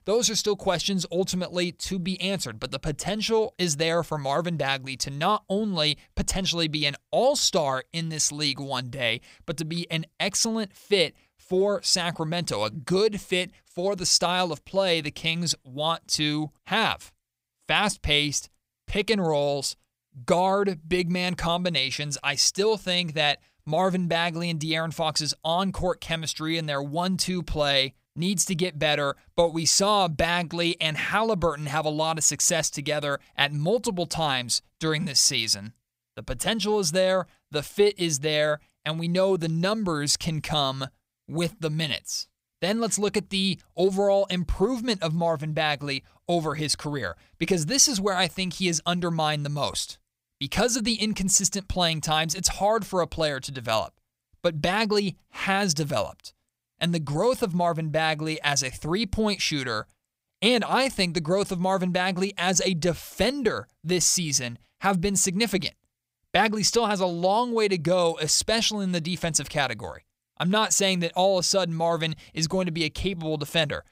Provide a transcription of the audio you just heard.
Those are still questions ultimately to be answered. But the potential is there for Marvin Bagley to not only potentially be an all star in this league one day, but to be an excellent fit for Sacramento, a good fit for the style of play the Kings want to have. Fast paced, pick and rolls, guard big man combinations. I still think that Marvin Bagley and De'Aaron Fox's on court chemistry and their one two play needs to get better. But we saw Bagley and Halliburton have a lot of success together at multiple times during this season. The potential is there, the fit is there, and we know the numbers can come with the minutes. Then let's look at the overall improvement of Marvin Bagley over his career, because this is where I think he is undermined the most. Because of the inconsistent playing times, it's hard for a player to develop. But Bagley has developed, and the growth of Marvin Bagley as a three point shooter, and I think the growth of Marvin Bagley as a defender this season have been significant. Bagley still has a long way to go, especially in the defensive category. I'm not saying that all of a sudden Marvin is going to be a capable defender.